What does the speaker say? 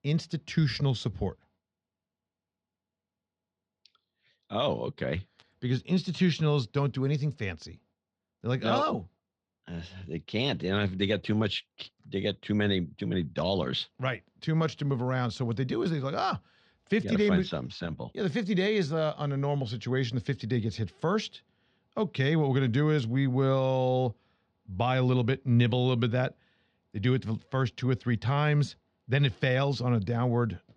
institutional support Oh, okay. Because institutionals don't do anything fancy. They're like, no. oh, uh, they can't. They don't have, They got too much. They got too many. Too many dollars. Right. Too much to move around. So what they do is they're like, ah, fifty-day. Mo- something simple. Yeah, the fifty-day is uh, on a normal situation. The fifty-day gets hit first. Okay. What we're gonna do is we will buy a little bit, nibble a little bit. of That they do it the first two or three times. Then it fails on a downward